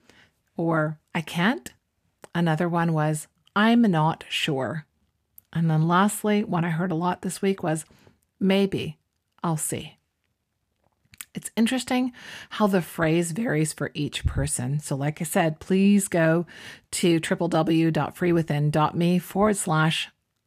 or I can't. Another one was, I'm not sure. And then lastly, what I heard a lot this week was, maybe I'll see. It's interesting how the phrase varies for each person. So, like I said, please go to www.freewithin.me forward slash.